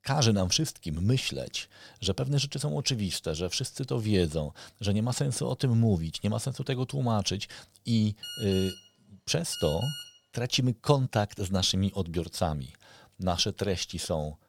każe nam wszystkim myśleć, że pewne rzeczy są oczywiste, że wszyscy to wiedzą, że nie ma sensu o tym mówić, nie ma sensu tego tłumaczyć i yy, przez to tracimy kontakt z naszymi odbiorcami. Nasze treści są